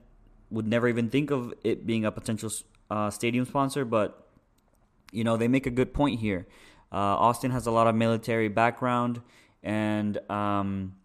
would never even think of it being a potential uh, stadium sponsor but you know they make a good point here uh, austin has a lot of military background and um,